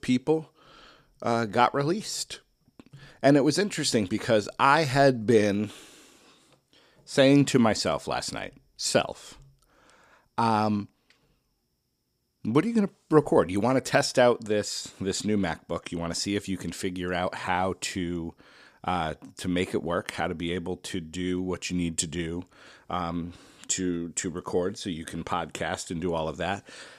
people uh, got released and it was interesting because I had been saying to myself last night, "Self, um, what are you going to record? You want to test out this this new MacBook? You want to see if you can figure out how to uh, to make it work, how to be able to do what you need to do um, to to record, so you can podcast and do all of that."